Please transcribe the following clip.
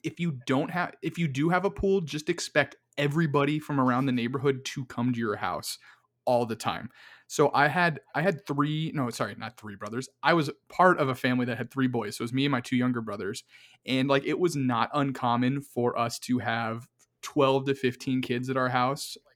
if you don't have if you do have a pool just expect everybody from around the neighborhood to come to your house all the time. So I had I had three no sorry, not three brothers. I was part of a family that had three boys. So it was me and my two younger brothers and like it was not uncommon for us to have 12 to 15 kids at our house